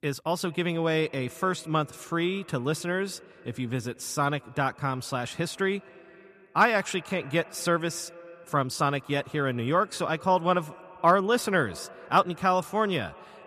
is also giving away a first month free to listeners if you visit sonic.com slash history i actually can't get service from sonic yet here in new york so i called one of our listeners out in california